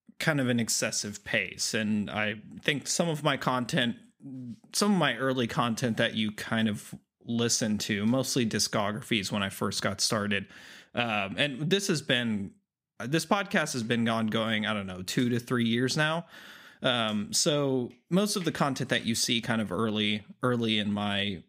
Kind of an excessive pace. And I think some of my content, some of my early content that you kind of listen to, mostly discographies when I first got started. Um, and this has been, this podcast has been gone going, I don't know, two to three years now. Um, so most of the content that you see kind of early, early in my,